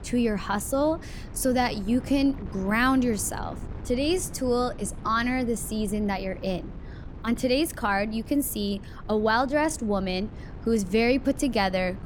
to your hustle so that you can ground yourself. Today's tool is honor the season that you're in. On today's card, you can see a well dressed woman who is very put together,